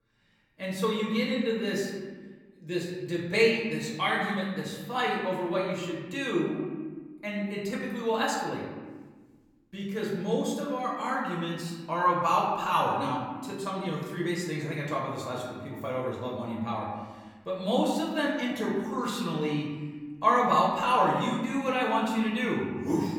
and so you get into this this debate this argument this fight over what you should do and it typically will escalate because most of our arguments are about power. Now, t- some you know, the three basic things. I think I talked about this last week that people fight over is love, money, and power. But most of them interpersonally are about power. You do what I want you to do. Woof,